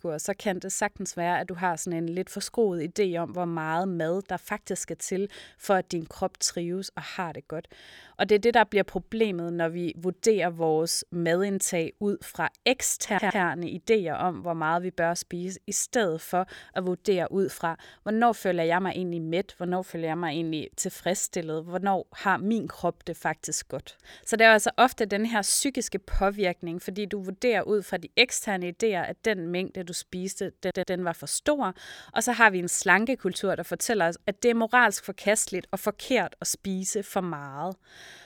så kan det sagtens være, at du har sådan en lidt forskruet idé om, hvor meget mad der faktisk skal til, for at din krop trives og har det godt. Og det er det, der bliver problemet, når vi vurderer vores madindtag ud fra eksterne idéer om, hvor meget vi bør spise, i stedet for at vurdere ud fra, hvornår føler jeg mig egentlig mæt, hvornår føler jeg mig egentlig tilfredsstillet, hvornår har min krop det faktisk godt. Så det er altså ofte den her psykiske Påvirkning, fordi du vurderer ud fra de eksterne idéer, at den mængde, du spiste, den var for stor. Og så har vi en slankekultur, der fortæller os, at det er moralsk forkasteligt og forkert at spise for meget.